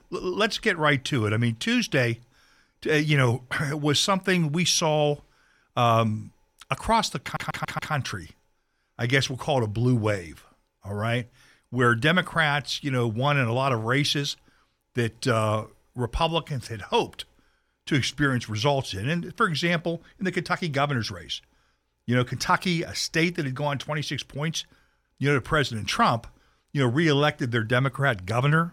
let's get right to it. i mean, tuesday, you know, was something we saw um, across the country. i guess we'll call it a blue wave, all right, where democrats, you know, won in a lot of races that, uh, Republicans had hoped to experience results in, and for example, in the Kentucky governor's race, you know, Kentucky, a state that had gone 26 points, you know, President Trump, you know, reelected their Democrat governor